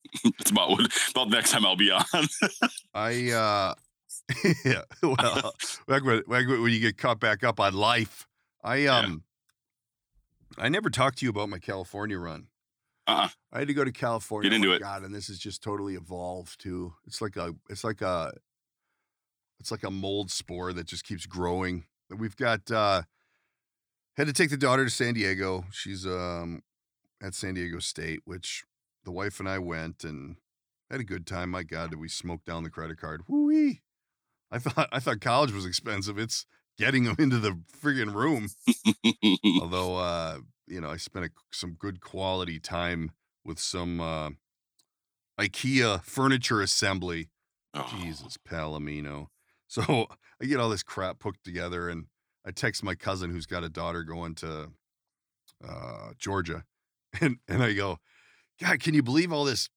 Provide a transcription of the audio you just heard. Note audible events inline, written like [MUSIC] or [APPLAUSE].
[LAUGHS] it's about what, about the next time i'll be on [LAUGHS] i uh [LAUGHS] yeah well [LAUGHS] back when, back when you get caught back up on life i um uh-huh. i never talked to you about my california run Uh huh. i had to go to california and my it. God. and this is just totally evolved too it's like a it's like a it's like a mold spore that just keeps growing we've got uh had to take the daughter to san diego she's um at san diego state which the wife and I went and had a good time. My God, did we smoke down the credit card? Woo I thought I thought college was expensive. It's getting them into the friggin' room. [LAUGHS] Although uh, you know, I spent a, some good quality time with some uh IKEA furniture assembly. Oh. Jesus, Palomino. So I get all this crap put together and I text my cousin who's got a daughter going to uh Georgia and and I go. God, can you believe all this